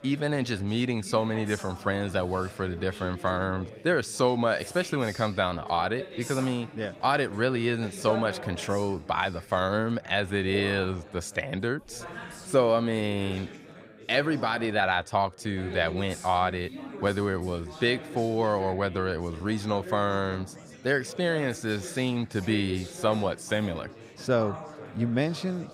even in just meeting so many different friends that work for the different firms, there is so much, especially when it comes down to audit, because I mean, audit really isn't so much controlled by the firm as it is the standards. So, I mean, everybody that I talked to that went audit. Whether it was big four or whether it was regional firms, their experiences seem to be somewhat similar. So you mentioned